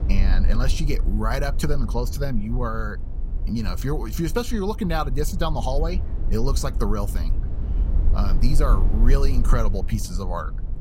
and unless you get right up to them and close to them, you are you know if you're if you're especially you're looking down a distance down the hallway, it looks like the real thing. Uh, these are really incredible pieces of art.